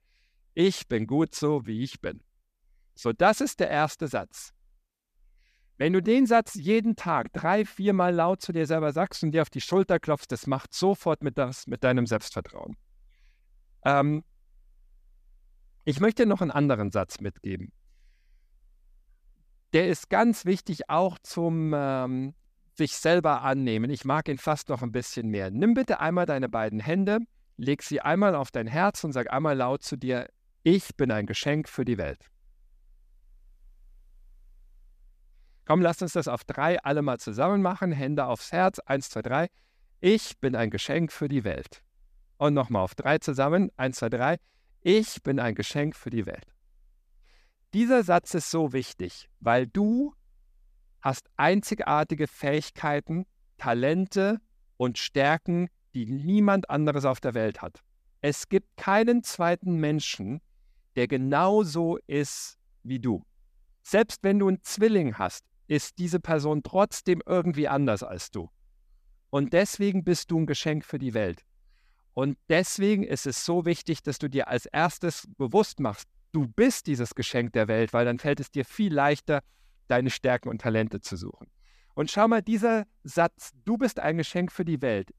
Ich bin gut, so wie ich bin. So, das ist der erste Satz. Wenn du den Satz jeden Tag drei, viermal laut zu dir selber sagst und dir auf die Schulter klopfst, das macht sofort mit, das, mit deinem Selbstvertrauen. Ähm, ich möchte noch einen anderen Satz mitgeben. Der ist ganz wichtig auch zum ähm, sich selber annehmen. Ich mag ihn fast noch ein bisschen mehr. Nimm bitte einmal deine beiden Hände, leg sie einmal auf dein Herz und sag einmal laut zu dir, ich bin ein Geschenk für die Welt. Komm, lass uns das auf drei alle mal zusammen machen. Hände aufs Herz. Eins, zwei, drei. Ich bin ein Geschenk für die Welt. Und nochmal auf drei zusammen. Eins, zwei, drei. Ich bin ein Geschenk für die Welt. Dieser Satz ist so wichtig, weil du hast einzigartige Fähigkeiten, Talente und Stärken, die niemand anderes auf der Welt hat. Es gibt keinen zweiten Menschen, der genauso ist wie du. Selbst wenn du einen Zwilling hast, ist diese Person trotzdem irgendwie anders als du. Und deswegen bist du ein Geschenk für die Welt. Und deswegen ist es so wichtig, dass du dir als erstes bewusst machst, du bist dieses Geschenk der Welt, weil dann fällt es dir viel leichter, deine Stärken und Talente zu suchen. Und schau mal, dieser Satz, du bist ein Geschenk für die Welt,